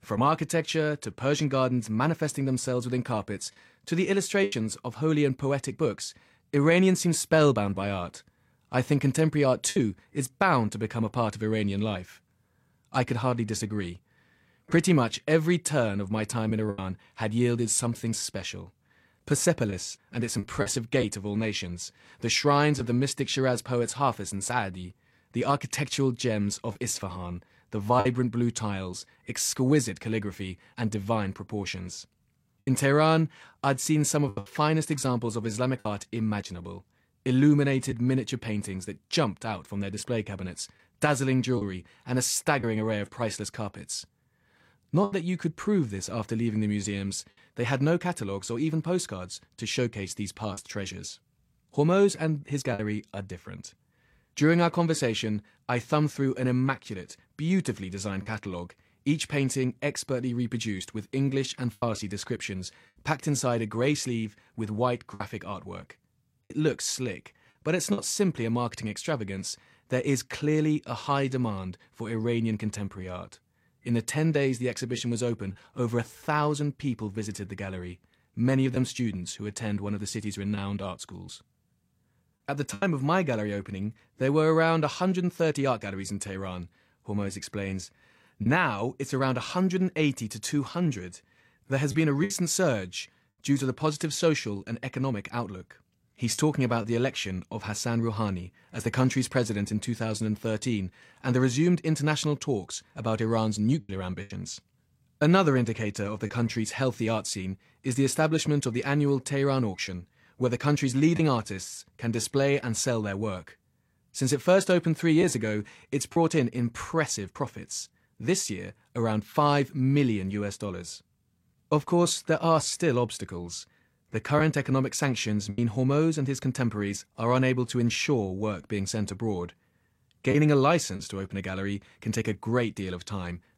From architecture to Persian gardens manifesting themselves within carpets to the illustrations of holy and poetic books, Iranians seem spellbound by art. I think contemporary art, too, is bound to become a part of Iranian life. I could hardly disagree. Pretty much every turn of my time in Iran had yielded something special. Persepolis and its impressive gate of all nations, the shrines of the mystic Shiraz poets Hafiz and Saadi, the architectural gems of Isfahan, the vibrant blue tiles, exquisite calligraphy, and divine proportions. In Tehran, I'd seen some of the finest examples of Islamic art imaginable illuminated miniature paintings that jumped out from their display cabinets, dazzling jewellery, and a staggering array of priceless carpets. Not that you could prove this after leaving the museums. They had no catalogues or even postcards to showcase these past treasures. Hormoz and his gallery are different. During our conversation, I thumbed through an immaculate, beautifully designed catalogue, each painting expertly reproduced with English and Farsi descriptions, packed inside a grey sleeve with white graphic artwork. It looks slick, but it's not simply a marketing extravagance. There is clearly a high demand for Iranian contemporary art. In the 10 days the exhibition was open, over a thousand people visited the gallery, many of them students who attend one of the city's renowned art schools. At the time of my gallery opening, there were around 130 art galleries in Tehran, Hormoz explains. Now it's around 180 to 200. There has been a recent surge due to the positive social and economic outlook. He's talking about the election of Hassan Rouhani as the country's president in 2013 and the resumed international talks about Iran's nuclear ambitions. Another indicator of the country's healthy art scene is the establishment of the annual Tehran auction, where the country's leading artists can display and sell their work. Since it first opened three years ago, it's brought in impressive profits. This year, around 5 million US dollars. Of course, there are still obstacles. The current economic sanctions mean Hormoz and his contemporaries are unable to ensure work being sent abroad. Gaining a license to open a gallery can take a great deal of time